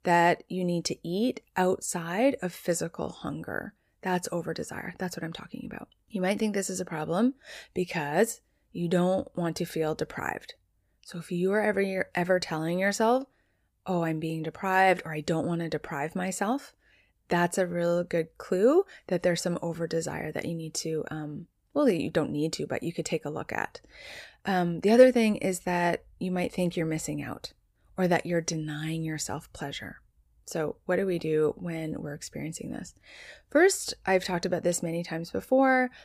that you need to eat outside of physical hunger. That's over desire. That's what I'm talking about. You might think this is a problem because. You don't want to feel deprived, so if you are ever ever telling yourself, "Oh, I'm being deprived," or "I don't want to deprive myself," that's a real good clue that there's some overdesire that you need to. Um, well, you don't need to, but you could take a look at. Um, the other thing is that you might think you're missing out, or that you're denying yourself pleasure. So, what do we do when we're experiencing this? First, I've talked about this many times before.